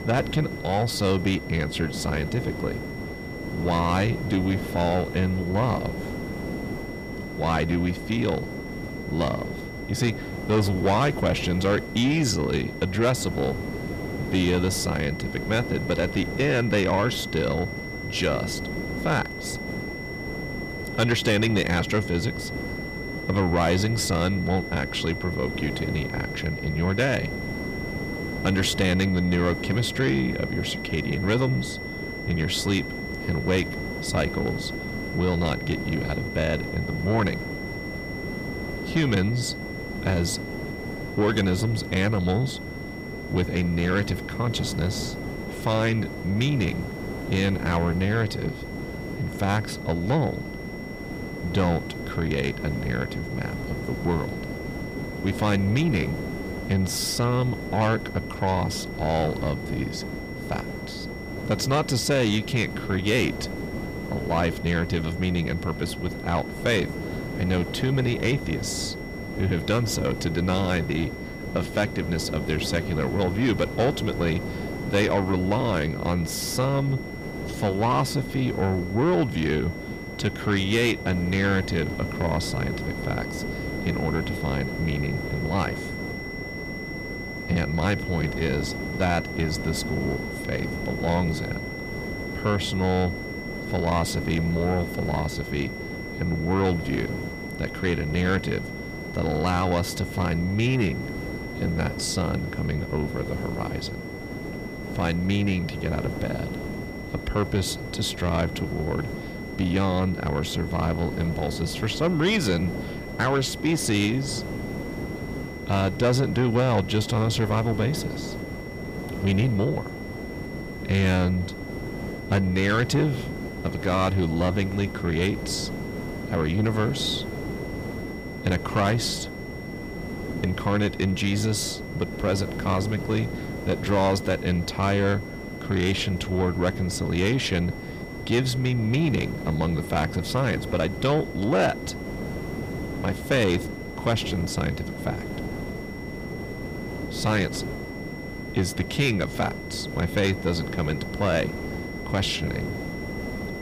That can also be answered scientifically. Why do we fall in love? Why do we feel love? You see, those why questions are easily addressable via the scientific method, but at the end, they are still just facts. Understanding the astrophysics of a rising sun won't actually provoke you to any action in your day. Understanding the neurochemistry of your circadian rhythms in your sleep. And wake cycles will not get you out of bed in the morning. Humans, as organisms, animals with a narrative consciousness, find meaning in our narrative. And facts alone don't create a narrative map of the world. We find meaning in some arc across all of these. That's not to say you can't create a life narrative of meaning and purpose without faith. I know too many atheists who have done so to deny the effectiveness of their secular worldview, but ultimately they are relying on some philosophy or worldview to create a narrative across scientific facts in order to find meaning in life. And my point is that is the school faith belongs in. personal philosophy, moral philosophy, and worldview that create a narrative that allow us to find meaning in that sun coming over the horizon. Find meaning to get out of bed, a purpose to strive toward beyond our survival impulses. For some reason, our species, uh, doesn't do well just on a survival basis. We need more. And a narrative of a God who lovingly creates our universe and a Christ incarnate in Jesus but present cosmically that draws that entire creation toward reconciliation gives me meaning among the facts of science. But I don't let my faith question scientific fact. Science is the king of facts. My faith doesn't come into play questioning